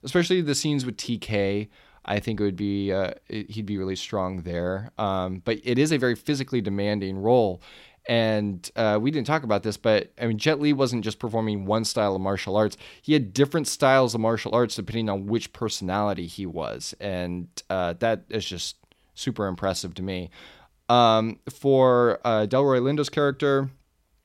especially the scenes with tk i think it would be uh, it, he'd be really strong there um, but it is a very physically demanding role and uh, we didn't talk about this but i mean jet Li wasn't just performing one style of martial arts he had different styles of martial arts depending on which personality he was and uh, that is just super impressive to me um, for uh, delroy lindo's character